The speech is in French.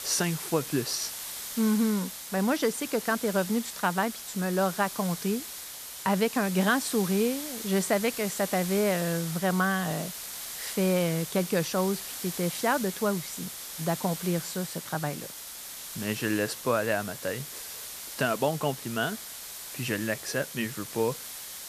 cinq fois plus Mm-hmm. Ben moi je sais que quand tu es revenu du travail puis tu me l'as raconté avec un grand sourire, je savais que ça t'avait euh, vraiment euh, fait quelque chose puis que tu étais fier de toi aussi d'accomplir ça ce travail-là. Mais je le laisse pas aller à ma tête. C'était un bon compliment puis je l'accepte mais je veux pas